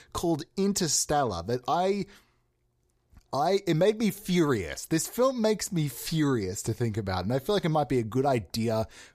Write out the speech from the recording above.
called Interstellar that I, I, it made me furious. This film makes me furious to think about and I feel like it might be a good idea